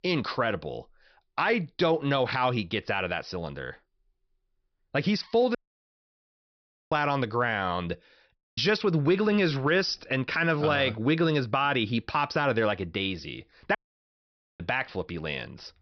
incredible. I don't know how he gets out of that cylinder. Like he's folded flat on the ground, just with wiggling his wrist and kind of like uh, wiggling his body, he pops out of there like a daisy. That's the backflip he lands.